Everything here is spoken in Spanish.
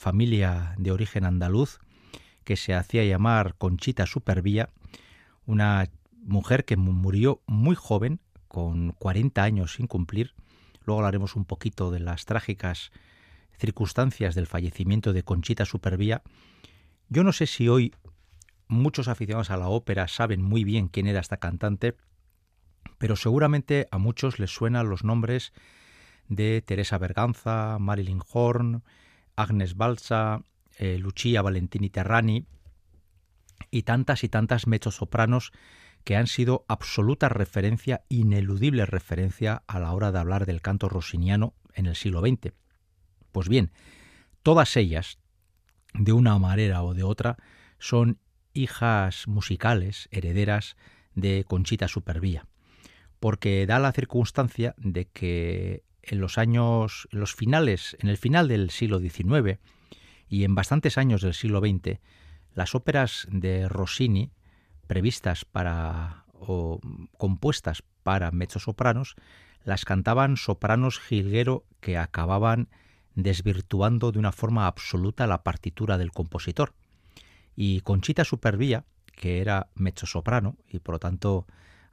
familia de origen andaluz que se hacía llamar Conchita Supervía, una mujer que murió muy joven, con 40 años sin cumplir. Luego hablaremos un poquito de las trágicas circunstancias del fallecimiento de Conchita Supervía. Yo no sé si hoy muchos aficionados a la ópera saben muy bien quién era esta cantante, pero seguramente a muchos les suenan los nombres de Teresa Berganza, Marilyn Horn, Agnes Balsa, eh, Lucia Valentini Terrani y tantas y tantas mezzo-sopranos que han sido absoluta referencia, ineludible referencia a la hora de hablar del canto rossiniano en el siglo XX. Pues bien, todas ellas, de una manera o de otra, son hijas musicales, herederas de Conchita Supervía, porque da la circunstancia de que en los años los finales, en el final del siglo XIX y en bastantes años del siglo XX, las óperas de Rossini Previstas para o compuestas para mezzosopranos, las cantaban sopranos jilguero que acababan desvirtuando de una forma absoluta la partitura del compositor. Y Conchita Supervía, que era mezzosoprano, y por lo tanto